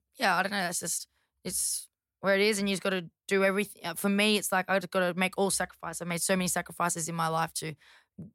yeah. I don't know. That's just it's where it is, and you've got to do everything. For me, it's like I've got to make all sacrifices. I've made so many sacrifices in my life to,